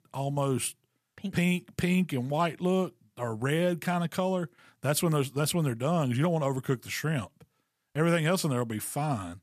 almost pink. pink, pink and white look. Are red kind of color. That's when That's when they're done. You don't want to overcook the shrimp. Everything else in there will be fine.